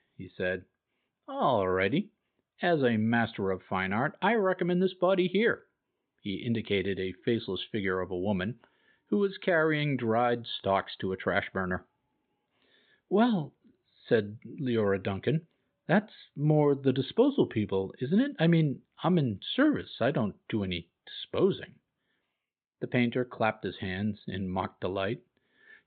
he said alrighty as a master of fine art i recommend this body here he indicated a faceless figure of a woman who was carrying dried stalks to a trash burner well said leora duncan that's more the disposal people isn't it i mean i'm in service i don't do any disposing. the painter clapped his hands in mock delight